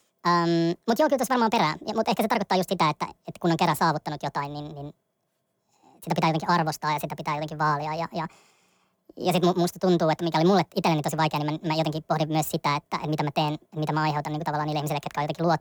mut joo, kyllä tuossa varmaan on perää. Mut ehkä se tarkoittaa just sitä, että, että kun on kerran saavuttanut jotain, niin, niin sitä pitää jotenkin arvostaa ja sitä pitää jotenkin vaalia ja, ja ja sitten minusta mu, tuntuu, että mikä oli mulle itselleni tosi vaikeaa, niin mä, mä, jotenkin pohdin myös sitä, että, että mitä mä teen, että mitä mä aiheutan niin kuin tavallaan niille ihmisille, jotka ovat jotenkin